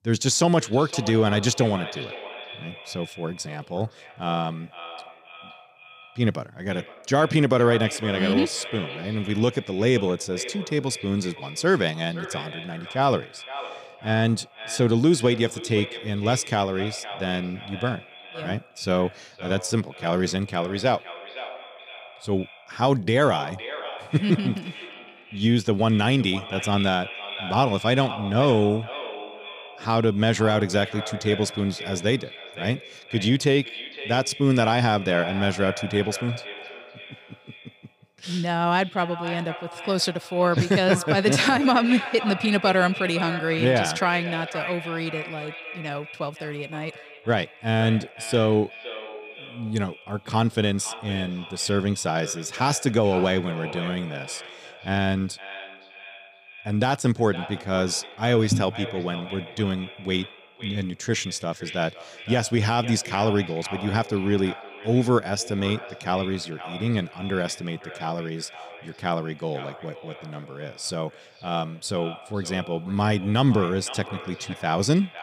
there's just so much work to do and I just don't want to do it, right? So, for example, um, peanut butter. I got a jar of peanut butter right next to me and I got mm-hmm. a little spoon, right? And if we look at the label, it says two tablespoons is one serving and it's 190 calories. And so to lose weight you have to take in less calories than you burn, yeah. right? So uh, that's simple, calories in, calories out. So how dare I use the 190 that's on that bottle if I don't know how to measure out exactly 2 tablespoons as they did, right? Could you take that spoon that I have there and measure out 2 tablespoons? No, I'd probably end up with closer to 4 because by the time I'm hitting the peanut butter I'm pretty hungry and yeah. just trying not to overeat it like, you know, 12:30 at night. Right. And so you know, our confidence in the serving sizes has to go away when we're doing this. And and that's important because I always tell people when we're doing weight and nutrition stuff is that yes, we have these calorie goals, but you have to really Overestimate the calories you're eating and underestimate the calories your calorie goal, like what, what the number is. So, um, so for example, my number is technically 2,000